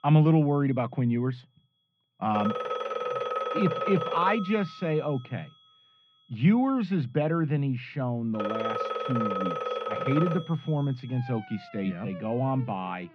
I'm a little worried about Quinn Ewers. Um, if if I just say okay. Ewers is better than he's shown the last two weeks. I hated the performance against Okie State. Yep. They go on by.